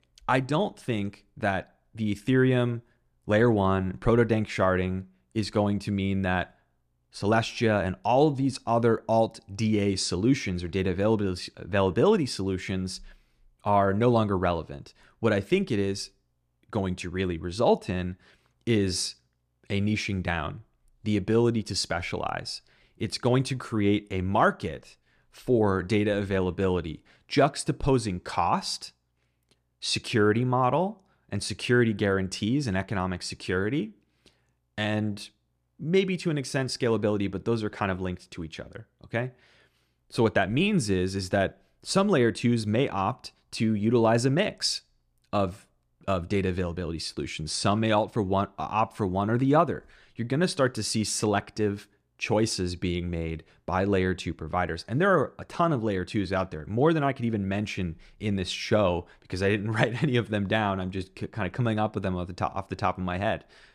I don't think that the Ethereum layer 1 proto dank sharding is going to mean that celestia and all of these other alt da solutions or data availability solutions are no longer relevant what i think it is going to really result in is a niching down the ability to specialize it's going to create a market for data availability juxtaposing cost security model and security guarantees and economic security and maybe to an extent scalability but those are kind of linked to each other okay so what that means is is that some layer twos may opt to utilize a mix of of data availability solutions some may opt for one opt for one or the other you're going to start to see selective choices being made by layer two providers and there are a ton of layer twos out there more than i could even mention in this show because i didn't write any of them down i'm just c- kind of coming up with them off the, to- off the top of my head